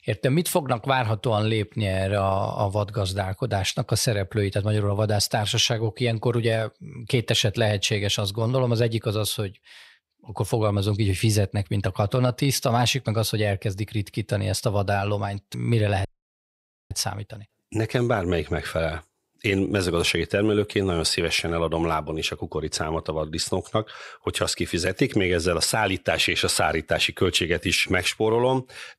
Értem. Mit fognak várhatóan lépni erre a vadgazdálkodásnak a szereplői? Tehát magyarul a vadásztársaságok ilyenkor ugye két eset lehetséges, azt gondolom. Az egyik az az, hogy akkor fogalmazunk így, hogy fizetnek, mint a katonatiszt, A másik meg az, hogy elkezdik ritkítani ezt a vadállományt. Mire lehet számítani? Nekem bármelyik megfelel én mezőgazdasági termelőként nagyon szívesen eladom lábon is a kukoricámat a vaddisznóknak, hogyha azt kifizetik, még ezzel a szállítási és a szállítási költséget is megspórolom,